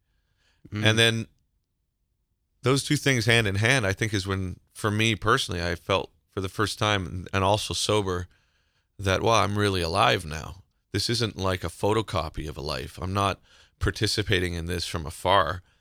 And then those two things hand in hand, I think, is when for me personally, I felt for the first time and also sober that, well, I'm really alive now. This isn't like a photocopy of a life. I'm not participating in this from afar.